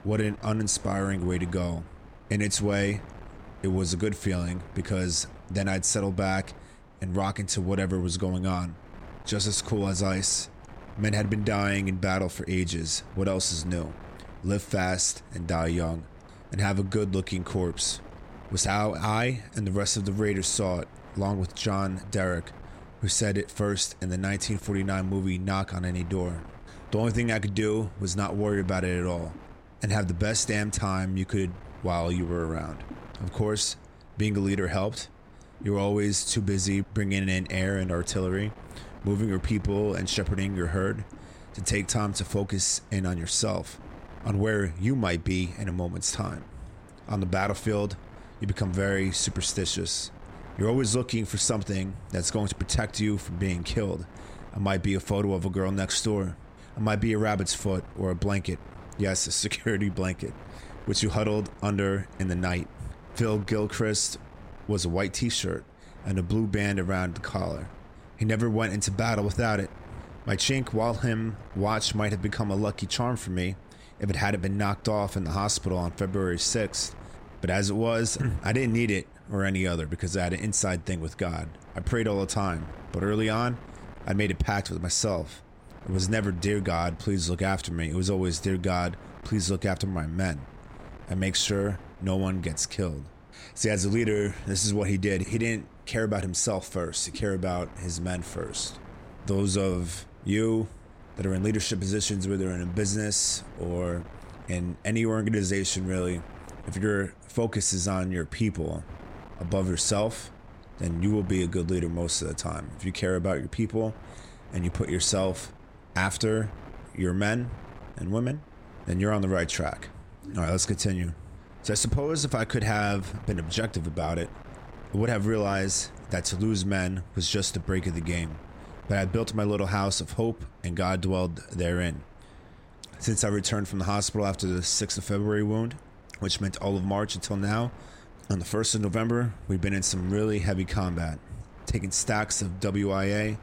what an uninspiring way to go in its way it was a good feeling because then i'd settle back and rock into whatever was going on just as cool as ice men had been dying in battle for ages what else is new Live fast and die young and have a good looking corpse it was how I and the rest of the Raiders saw it, along with John Derrick, who said it first in the 1949 movie Knock on Any Door. The only thing I could do was not worry about it at all and have the best damn time you could while you were around. Of course, being a leader helped. You were always too busy bringing in air and artillery, moving your people and shepherding your herd to take time to focus in on yourself. On where you might be in a moment's time. On the battlefield, you become very superstitious. You're always looking for something that's going to protect you from being killed. It might be a photo of a girl next door. It might be a rabbit's foot or a blanket yes, a security blanket which you huddled under in the night. Phil Gilchrist was a white t shirt and a blue band around the collar. He never went into battle without it. My chink while him watched might have become a lucky charm for me if it hadn't been knocked off in the hospital on February 6th. But as it was, I didn't need it or any other because I had an inside thing with God. I prayed all the time, but early on, I made a pact with myself. It was never, dear God, please look after me. It was always, dear God, please look after my men and make sure no one gets killed. See, as a leader, this is what he did. He didn't care about himself first. He cared about his men first. Those of you that are in leadership positions, whether in a business or in any organization, really, if your focus is on your people above yourself, then you will be a good leader most of the time. If you care about your people and you put yourself after your men and women, then you're on the right track. All right, let's continue. So, I suppose if I could have been objective about it, I would have realized that to lose men was just the break of the game. But I built my little house of hope and God dwelled therein. Since I returned from the hospital after the 6th of February wound, which meant all of March until now, on the 1st of November, we've been in some really heavy combat, taking stacks of WIA.